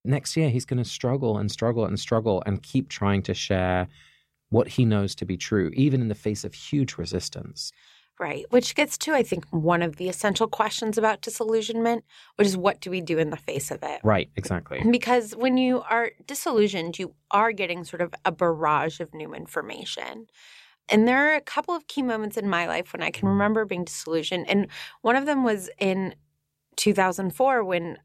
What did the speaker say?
next year he's going to struggle and struggle and struggle and keep trying to share what he knows to be true even in the face of huge resistance Right, which gets to, I think, one of the essential questions about disillusionment, which is what do we do in the face of it? Right, exactly. Because when you are disillusioned, you are getting sort of a barrage of new information. And there are a couple of key moments in my life when I can remember being disillusioned. And one of them was in 2004 when